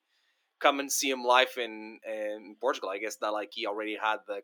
Come and see him live in in Portugal. I guess that like he already had the